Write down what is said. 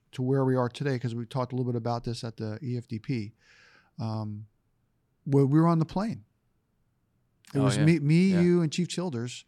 to where we are today, because we talked a little bit about this at the EFDP, um, where we were on the plane, it oh, was yeah. me, me, yeah. you and chief Childers.